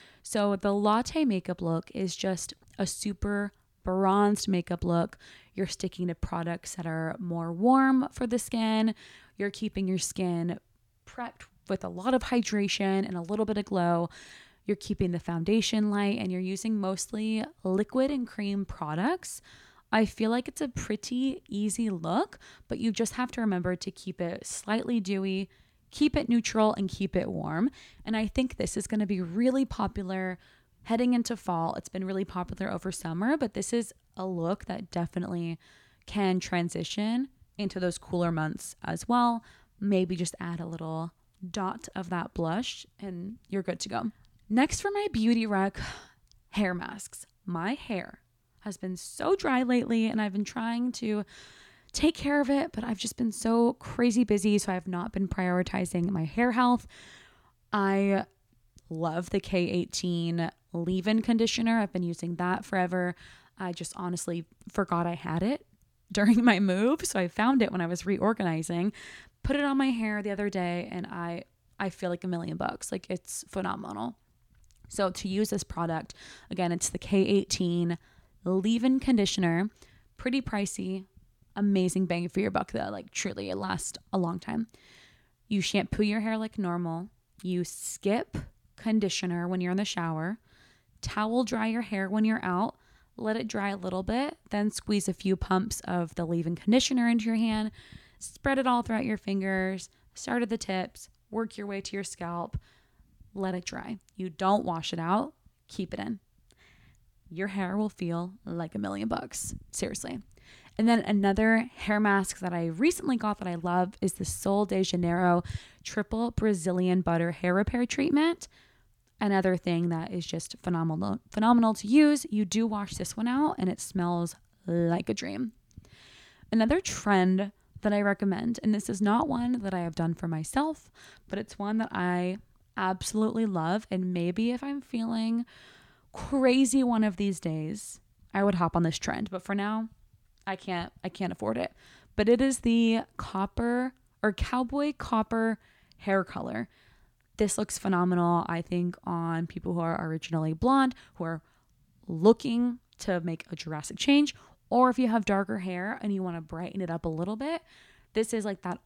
So, the latte makeup look is just a super bronzed makeup look. You're sticking to products that are more warm for the skin. You're keeping your skin prepped with a lot of hydration and a little bit of glow. You're keeping the foundation light and you're using mostly liquid and cream products. I feel like it's a pretty easy look, but you just have to remember to keep it slightly dewy keep it neutral and keep it warm and i think this is going to be really popular heading into fall it's been really popular over summer but this is a look that definitely can transition into those cooler months as well maybe just add a little dot of that blush and you're good to go next for my beauty rack hair masks my hair has been so dry lately and i've been trying to take care of it but i've just been so crazy busy so i've not been prioritizing my hair health i love the k18 leave-in conditioner i've been using that forever i just honestly forgot i had it during my move so i found it when i was reorganizing put it on my hair the other day and i i feel like a million bucks like it's phenomenal so to use this product again it's the k18 leave-in conditioner pretty pricey Amazing bang for your buck, though. Like, truly, it lasts a long time. You shampoo your hair like normal. You skip conditioner when you're in the shower. Towel dry your hair when you're out. Let it dry a little bit. Then squeeze a few pumps of the leave in conditioner into your hand. Spread it all throughout your fingers. Start at the tips. Work your way to your scalp. Let it dry. You don't wash it out. Keep it in. Your hair will feel like a million bucks. Seriously. And then another hair mask that I recently got that I love is the Sol de Janeiro Triple Brazilian Butter Hair Repair Treatment. Another thing that is just phenomenal, phenomenal to use. You do wash this one out and it smells like a dream. Another trend that I recommend, and this is not one that I have done for myself, but it's one that I absolutely love. And maybe if I'm feeling crazy one of these days, I would hop on this trend. But for now, i can't i can't afford it but it is the copper or cowboy copper hair color this looks phenomenal i think on people who are originally blonde who are looking to make a jurassic change or if you have darker hair and you want to brighten it up a little bit this is like that